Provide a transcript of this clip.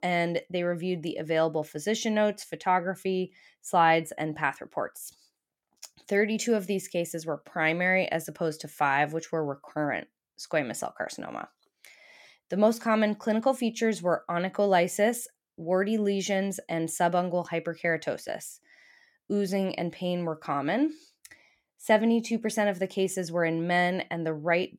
and they reviewed the available physician notes, photography slides, and path reports. 32 of these cases were primary as opposed to 5 which were recurrent squamous cell carcinoma. The most common clinical features were onycholysis, warty lesions and subungual hyperkeratosis. Oozing and pain were common. 72% of the cases were in men and the right